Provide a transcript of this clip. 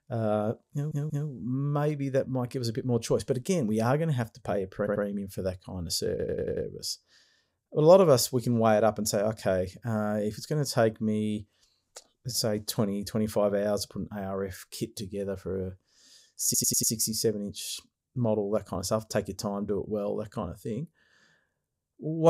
know, maybe that might give us a bit more choice. But again, we are going to have to pay a premium for that kind of service. A lot of us, we can weigh it up and say, okay, uh, if it's going to take me, let's say, 20, 25 hours to put an ARF kit together for a 67 inch model, that kind of stuff, take your time, do it well, that kind of thing.